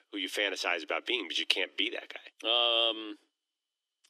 who you fantasize about being, but you can't be that guy. Um,